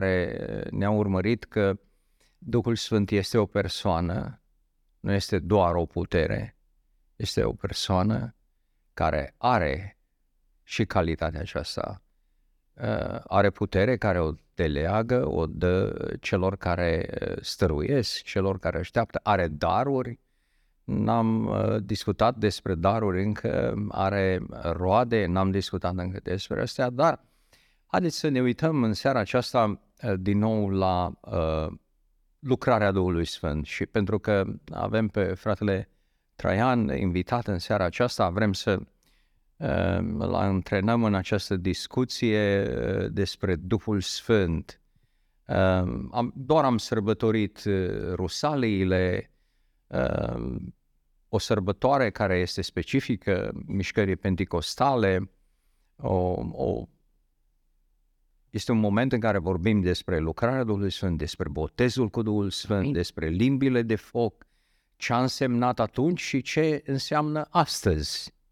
ne-au urmărit că Duhul Sfânt este o persoană, nu este doar o putere, este o persoană care are și calitatea aceasta. Are putere care o deleagă, o dă celor care stăruiesc, celor care așteaptă, are daruri N-am uh, discutat despre daruri încă, are roade, n-am discutat încă despre astea, dar haideți să ne uităm în seara aceasta uh, din nou la uh, lucrarea Duhului Sfânt și pentru că avem pe fratele Traian invitat în seara aceasta, vrem să uh, la antrenăm în această discuție uh, despre Duhul Sfânt. Uh, am, doar am sărbătorit uh, rusaliile, Uh, o sărbătoare care este specifică mișcării pentecostale, o, o este un moment în care vorbim despre lucrarea Duhului Sfânt, despre botezul cu Duhul Sfânt, Mim. despre limbile de foc, ce a însemnat atunci și ce înseamnă astăzi